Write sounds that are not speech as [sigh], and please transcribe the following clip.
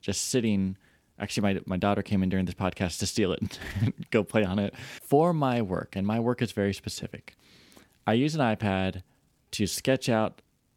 just sitting actually my my daughter came in during this podcast to steal it and [laughs] go play on it for my work and my work is very specific. I use an iPad to sketch out.